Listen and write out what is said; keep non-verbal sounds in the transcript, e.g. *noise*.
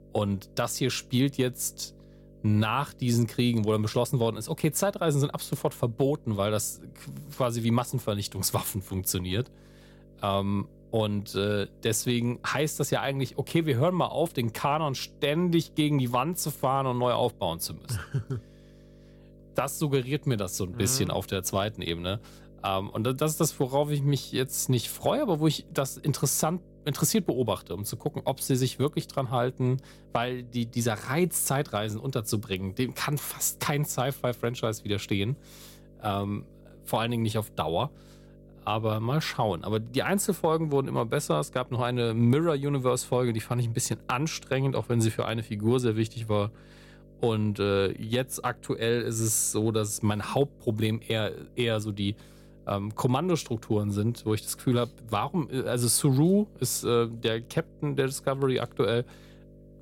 Und das hier spielt jetzt nach diesen Kriegen, wo dann beschlossen worden ist, okay, Zeitreisen sind ab sofort verboten, weil das quasi wie Massenvernichtungswaffen funktioniert. Ähm. Und äh, deswegen heißt das ja eigentlich, okay, wir hören mal auf, den Kanon ständig gegen die Wand zu fahren und neu aufbauen zu müssen. *laughs* das suggeriert mir das so ein bisschen mhm. auf der zweiten Ebene. Ähm, und das ist das, worauf ich mich jetzt nicht freue, aber wo ich das interessant, interessiert beobachte, um zu gucken, ob sie sich wirklich dran halten, weil die, dieser Reiz, Zeitreisen unterzubringen, dem kann fast kein Sci-Fi-Franchise widerstehen. Ähm, vor allen Dingen nicht auf Dauer aber mal schauen. Aber die Einzelfolgen wurden immer besser. Es gab noch eine Mirror Universe Folge, die fand ich ein bisschen anstrengend, auch wenn sie für eine Figur sehr wichtig war. Und äh, jetzt aktuell ist es so, dass mein Hauptproblem eher eher so die ähm, Kommandostrukturen sind, wo ich das Gefühl habe, warum? Also Suru ist äh, der Captain der Discovery aktuell